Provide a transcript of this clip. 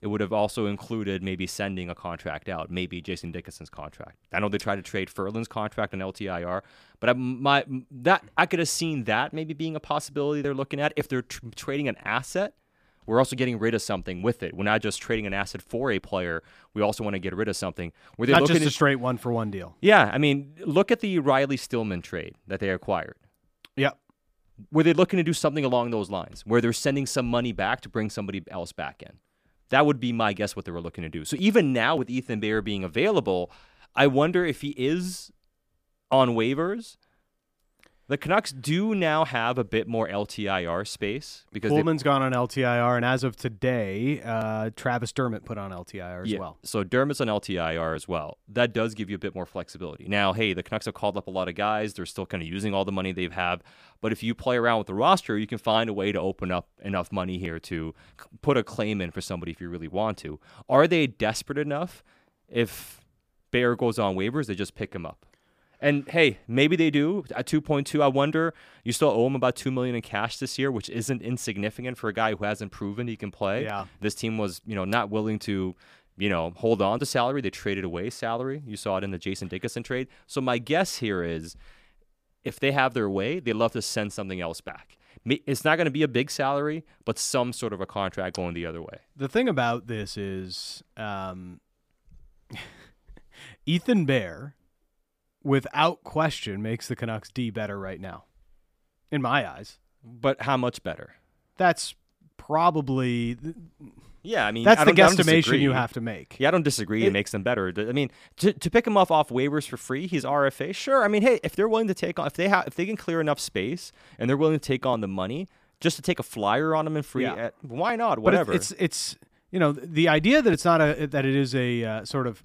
it would have also included maybe sending a contract out, maybe Jason Dickinson's contract. I know they tried to trade Furlan's contract and LTIR, but I, my, that, I could have seen that maybe being a possibility they're looking at. If they're tr- trading an asset, we're also getting rid of something with it. We're not just trading an asset for a player, we also want to get rid of something. Were they not looking just a at straight one for one deal. Yeah. I mean, look at the Riley Stillman trade that they acquired. Were they looking to do something along those lines where they're sending some money back to bring somebody else back in? That would be my guess what they were looking to do. So even now, with Ethan Bayer being available, I wonder if he is on waivers. The Canucks do now have a bit more LTIR space because Coleman's gone on LTIR, and as of today, uh, Travis Dermott put on LTIR as yeah. well. So Dermott's on LTIR as well. That does give you a bit more flexibility. Now, hey, the Canucks have called up a lot of guys. They're still kind of using all the money they've have, but if you play around with the roster, you can find a way to open up enough money here to put a claim in for somebody if you really want to. Are they desperate enough? If Bear goes on waivers, they just pick him up and hey maybe they do at 2.2 i wonder you still owe him about 2 million in cash this year which isn't insignificant for a guy who hasn't proven he can play yeah. this team was you know not willing to you know hold on to salary they traded away salary you saw it in the jason dickinson trade so my guess here is if they have their way they would love to send something else back it's not going to be a big salary but some sort of a contract going the other way the thing about this is um, ethan bear Without question, makes the Canucks D better right now, in my eyes. But how much better? That's probably. Th- yeah, I mean, that's I don't, the estimation you have to make. Yeah, I don't disagree. It, it makes them better. I mean, to, to pick him off off waivers for free, he's RFA. Sure, I mean, hey, if they're willing to take on if they have if they can clear enough space and they're willing to take on the money just to take a flyer on him and free, yeah. at, why not? Whatever. But it's it's. You know the idea that it's not a that it is a uh, sort of